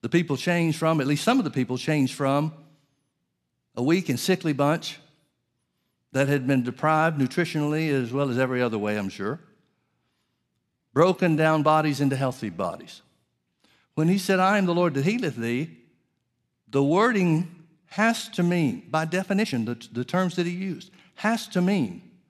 the people changed from, at least some of the people changed from, a weak and sickly bunch that had been deprived nutritionally as well as every other way, I'm sure, broken down bodies into healthy bodies. When he said, I am the Lord that healeth thee, the wording, has to mean, by definition, the, the terms that he used, has to mean